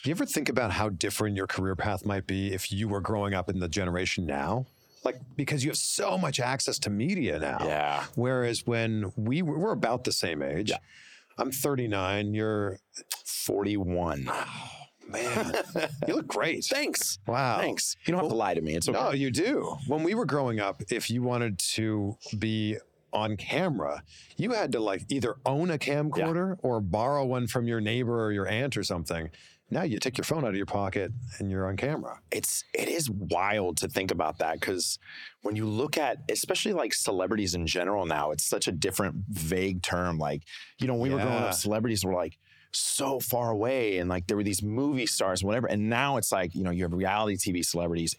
do you ever think about how different your career path might be if you were growing up in the generation now? Like, because you have so much access to media now. Yeah. Whereas when we were about the same age, yeah. I'm 39, you're 41 man you look great thanks wow thanks you don't have well, to lie to me it's like okay. oh no, you do when we were growing up if you wanted to be on camera you had to like either own a camcorder yeah. or borrow one from your neighbor or your aunt or something now you take your phone out of your pocket and you're on camera it's it is wild to think about that because when you look at especially like celebrities in general now it's such a different vague term like you know when yeah. we were growing up celebrities were like so far away. And like there were these movie stars, whatever. And now it's like, you know, you have reality TV celebrities,